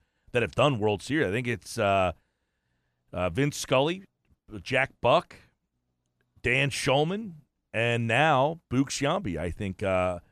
that have done World Series. I think it's uh, uh, Vince Scully, Jack Buck. Dan Shulman, and now Boog Shambi, I think. Uh,